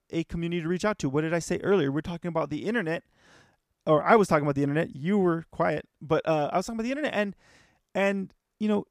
a community to reach out to what did i say earlier we're talking about the internet or i was talking about the internet you were quiet but uh, i was talking about the internet and and you know